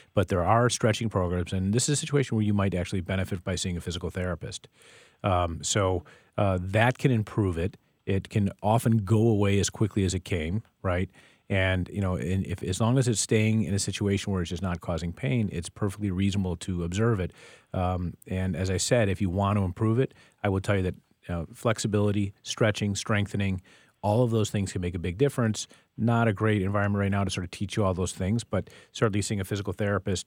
But there are stretching programs, and this is a situation where you might actually benefit by seeing a physical therapist. Um, so uh, that can improve it. It can often go away as quickly as it came, right? And you know, in, if as long as it's staying in a situation where it's just not causing pain, it's perfectly reasonable to observe it. Um, and as I said, if you want to improve it, I will tell you that. Uh, flexibility, stretching, strengthening, all of those things can make a big difference. Not a great environment right now to sort of teach you all those things, but certainly seeing a physical therapist,